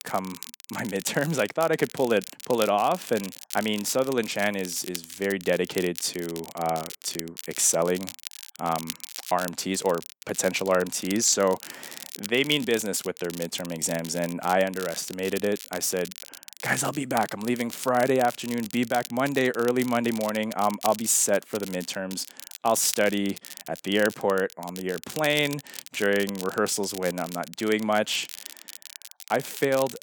come my midterms. I thought I could pull it pull it off. And I mean, Sutherland Chan is is very dedicated to uh, to excelling um, RMTs or Potential rmts so they mean business with their midterm exams, and I underestimated it i said guys i 'll be back i 'm leaving Friday afternoon, be back monday early monday morning um, i 'll be set for the midterms i 'll study at the airport on the airplane during rehearsals when i 'm not doing much. I failed